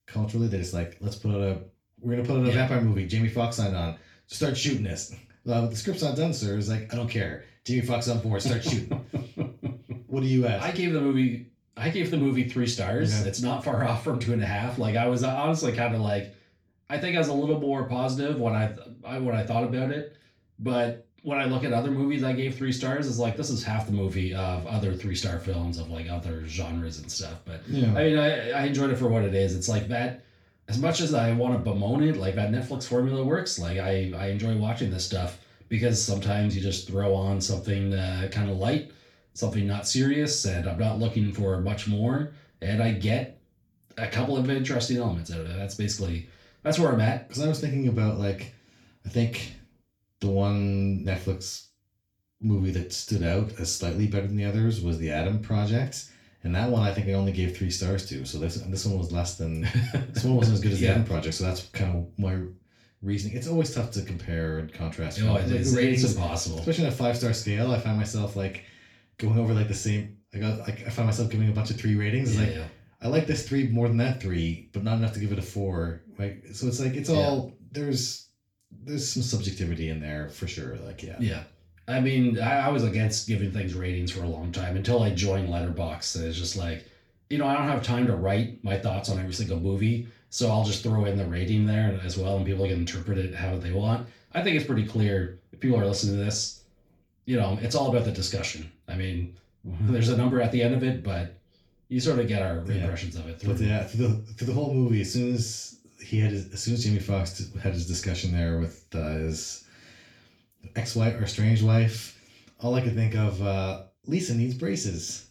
culturally that just like let's put out a we're gonna put out a yeah. vampire movie jamie foxx signed on start shooting this uh, the script's not done sir It's like i don't care jamie foxx on board start shooting what do you ask i gave the movie i gave the movie three stars okay. it's not far off from two and a half like i was honestly kind of like i think i was a little more positive when i, I when i thought about it but when I look at other movies, I gave three stars. It's like, this is half the movie of other three star films of like other genres and stuff. But yeah. I mean, I, I enjoyed it for what it is. It's like that as much as I want to bemoan it, like that Netflix formula works. Like I, I enjoy watching this stuff because sometimes you just throw on something uh, kind of light, something not serious. And I'm not looking for much more. And I get a couple of interesting elements out of it. That's basically, that's where I'm at. Cause I was thinking about like, I think, the one Netflix movie that stood out as slightly better than the others was the Adam project. And that one, I think I only gave three stars to. So this, and this one was less than, this one wasn't as good as yeah. the Adam project. So that's kind of my reasoning. It's always tough to compare and contrast. Oh, it like is, ratings, it's impossible. Especially on a five star scale. I find myself like going over like the same, like I got like, I find myself giving a bunch of three ratings. It's yeah, like, yeah. I like this three more than that three, but not enough to give it a four. Right. So it's like, it's yeah. all, there's, there's some subjectivity in there for sure like yeah yeah i mean I, I was against giving things ratings for a long time until i joined letterboxd it's just like you know i don't have time to write my thoughts on every single movie so i'll just throw in the rating there and as well and people can interpret it how they want i think it's pretty clear if people are listening to this you know it's all about the discussion i mean there's a number at the end of it but you sort of get our impressions yeah. of it through, but yeah. Through the, through the whole movie, as soon as he had, his, as soon as Jamie Fox had his discussion there with uh, his ex-wife or strange wife, all I could think of: uh, Lisa needs braces,